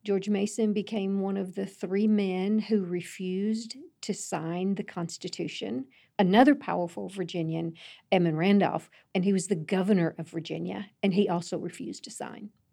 George Mason became one of the three men who refused. To sign the Constitution, another powerful Virginian, Edmund Randolph, and he was the governor of Virginia, and he also refused to sign.